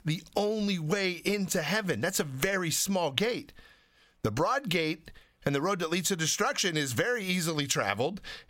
the only way into heaven. That's a very small gate. The broad gate and the road that leads to destruction is very easily traveled,